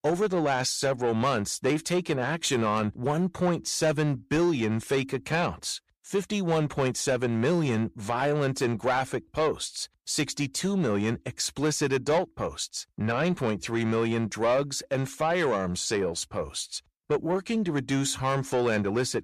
Over the last several months, they've taken action on 1.7 billion fake accounts. 51.7 million violent and graphic posts 62 million explicit adult posts 9.3 million drugs and firearms sales posts but working to reduce harmful and illicit